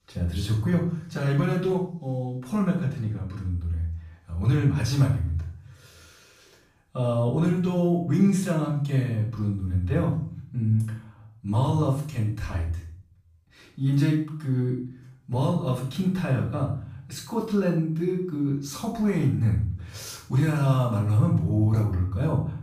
자 들으셨고요. 자 이번에도 어, 폴 맥카트니가 부르는 노래 어, 오늘 마지막입니다. 어, 오늘도 윙스랑 함께 부른 노래인데요. 음, 'Mall of Kintyre' 이제 그 'Mall of Kintyre'가 스코틀랜드 그 서부에 있는 우리나라 말로 하면 뭐라고 그럴까요?